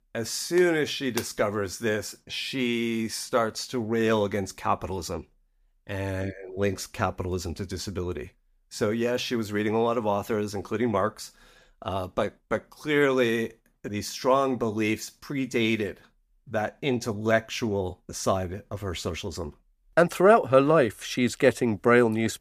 as soon as she discovers this, she starts to rail against capitalism and links capitalism to disability. So, yes, yeah, she was reading a lot of authors, including Marx, uh, but, but clearly these strong beliefs predated that intellectual side of her socialism and throughout her life she's getting braille